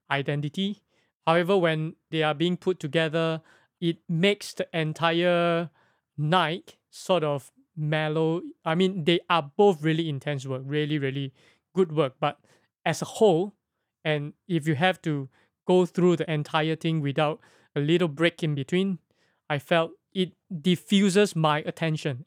identity. However, when they are being put together, it makes the entire night sort of mellow. I mean, they are both really intense work, really, really good work. But as a whole, and if you have to go through the entire thing without a little break in between, I felt. It diffuses my attention